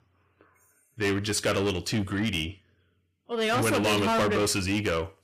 They just got a little too greedy. Well, they also he went along did with Barbosa's ego.